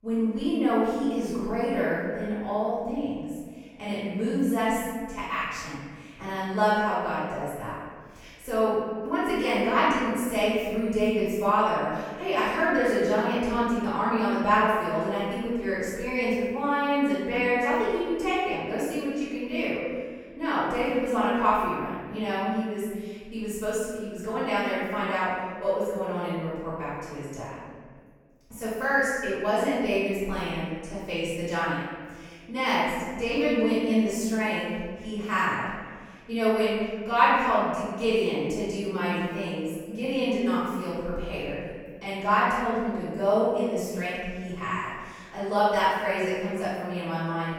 when we know he is greater than all things. And it moves us to action. And I love how God does that. So once again, God didn't say through David's father, "Hey, I heard there's a giant taunting the army on the battlefield and I think with your experience with lions and bears, I think you can take him. Go see what you can do." No, David was on a coffee run. You know, he was he was supposed to, he was going down there to find out what was going on and report back to his dad. So first, it wasn't David's plan to face the giant. Next, David went in the strength he had. You know, when God called D- Gideon to do mighty things, Gideon did not feel prepared. And God told him to go in the strength he had. I love that phrase. It comes up for me in my mind